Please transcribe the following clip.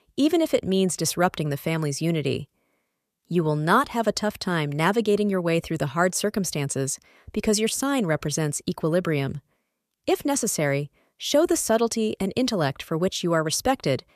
even if it means disrupting the family's unity. You will not have a tough time navigating your way through the hard circumstances because your sign represents equilibrium. If necessary, show the subtlety and intellect for which you are respected